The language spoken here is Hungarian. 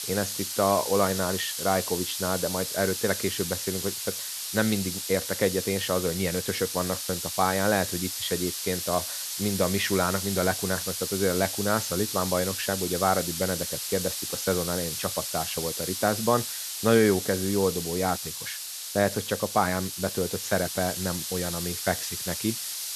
én ezt itt a olajnál is, Rajkovicsnál, de majd erről tényleg később beszélünk, hogy tehát, nem mindig értek egyet én se az, hogy milyen ötösök vannak fönt a pályán, lehet, hogy itt is egyébként a, mind a Misulának, mind a Lekunásznak, tehát azért a Lekunász, a Litván bajnokság, ugye Váradi Benedeket kérdeztük a szezon elején, csapattársa volt a Ritászban, nagyon jó kezű, jól dobó játékos. Lehet, hogy csak a pályán betöltött szerepe nem olyan, ami fekszik neki,